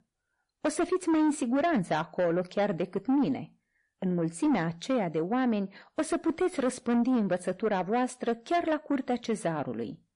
O să fiți mai în siguranță acolo chiar decât mine. În mulțimea aceea de oameni o să puteți răspândi învățătura voastră chiar la curtea cezarului.